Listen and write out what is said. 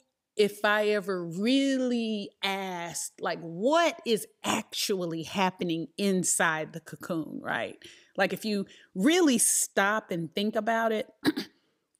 if i ever really asked like what is actually happening inside the cocoon right like if you really stop and think about it